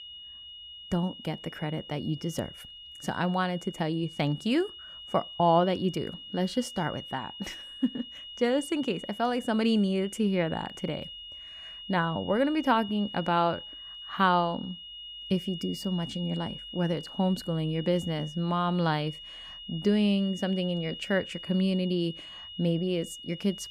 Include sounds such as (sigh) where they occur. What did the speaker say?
don't get the credit that you deserve. So I wanted to tell you thank you for all that you do. Let's just start with that, (laughs) just in case. I felt like somebody needed to hear that today. Now we're gonna be talking about how if you do so much in your life, whether it's homeschooling, your business, mom life, doing something in your church, your community, maybe it's your kid's